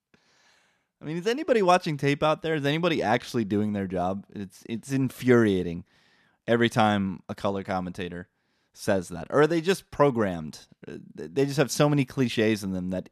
I mean, is anybody watching tape out there? Is anybody actually doing their job? It's it's infuriating every time a color commentator says that. Or are they just programmed? They just have so many cliches in them that